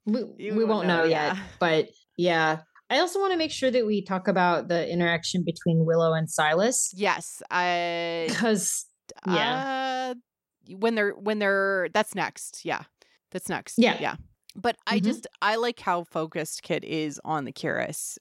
we, we won't, won't know yeah. yet. But yeah, I also want to make sure that we talk about the interaction between Willow and Silas. Yes, I because uh, yeah when they're when they're that's next yeah that's next yeah yeah but mm-hmm. i just i like how focused kit is on the curious